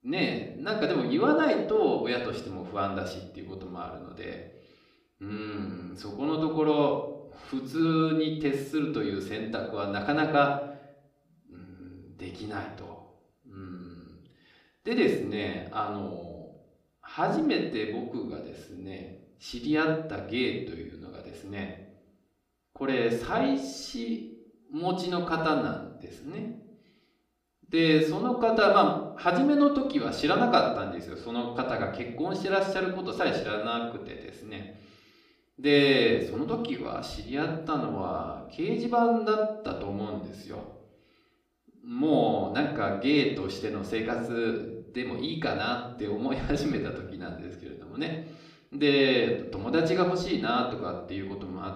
ねなんかでも言わないと親としても不安だしっていうこともあるのでうんそこのところ普通に徹するという選択はなかなかうん、できないと、うん。でですね、あの、初めて僕がですね、知り合った芸というのがですね、これ、妻子持ちの方なんですね。で、その方、まあ、初めの時は知らなかったんですよ。その方が結婚してらっしゃることさえ知らなくてですね。で、その時は知り合ったのは掲示板だったと思うんですよ。もうなんかゲイとしての生活でもいいかなって思い始めた時なんですけれどもね。で、友達が欲しいなとかっていうこともあ